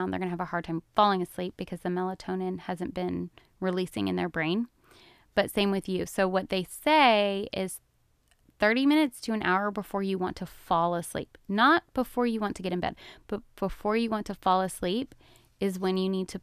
they're going to have a hard time falling asleep because the melatonin hasn't been releasing in their brain. But same with you. So, what they say is 30 minutes to an hour before you want to fall asleep, not before you want to get in bed, but before you want to fall asleep is when you need to